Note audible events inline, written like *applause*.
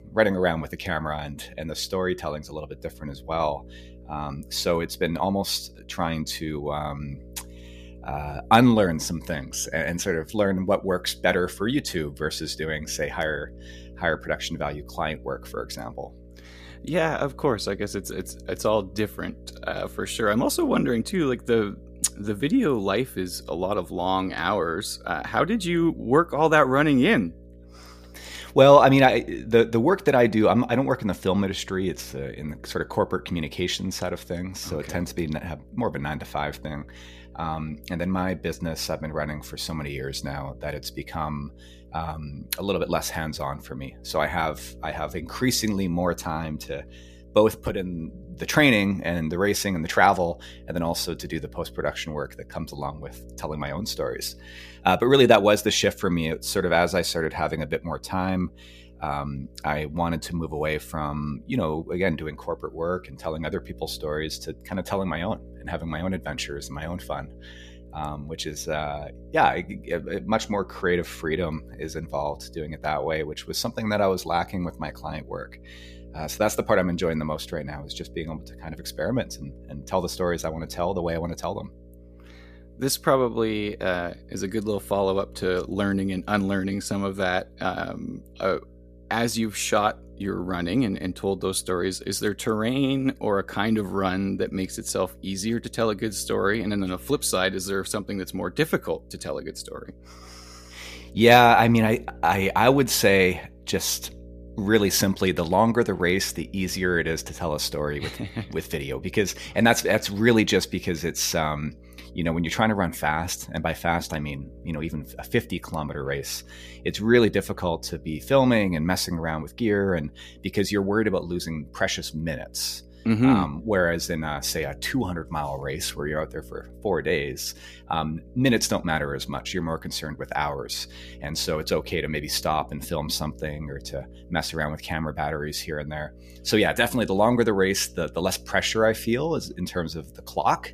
running around with a camera, and and the storytelling's a little bit different as well. Um, so it's been almost trying to um, uh, unlearn some things and, and sort of learn what works better for YouTube versus doing, say, higher. Higher production value client work, for example. Yeah, of course. I guess it's it's it's all different uh, for sure. I'm also wondering too, like the the video life is a lot of long hours. Uh, how did you work all that running in? Well, I mean, I the the work that I do, I'm, I don't work in the film industry. It's uh, in the sort of corporate communication side of things, so okay. it tends to be have more of a nine to five thing. Um, and then my business, I've been running for so many years now that it's become. Um, a little bit less hands-on for me so i have i have increasingly more time to both put in the training and the racing and the travel and then also to do the post-production work that comes along with telling my own stories uh, but really that was the shift for me it sort of as i started having a bit more time um, i wanted to move away from you know again doing corporate work and telling other people's stories to kind of telling my own and having my own adventures and my own fun um, which is uh, yeah it, it, it, much more creative freedom is involved doing it that way which was something that i was lacking with my client work uh, so that's the part i'm enjoying the most right now is just being able to kind of experiment and, and tell the stories i want to tell the way i want to tell them this probably uh, is a good little follow up to learning and unlearning some of that um, uh, as you've shot you're running and, and told those stories. Is there terrain or a kind of run that makes itself easier to tell a good story? And then on the flip side, is there something that's more difficult to tell a good story? Yeah, I mean I I I would say just Really simply, the longer the race, the easier it is to tell a story with, *laughs* with video because and that's that's really just because it's um, you know when you're trying to run fast and by fast, I mean you know even a fifty kilometer race, it's really difficult to be filming and messing around with gear and because you're worried about losing precious minutes. Mm-hmm. um whereas in a, say a 200 mile race where you're out there for 4 days um minutes don't matter as much you're more concerned with hours and so it's okay to maybe stop and film something or to mess around with camera batteries here and there so yeah definitely the longer the race the the less pressure i feel is in terms of the clock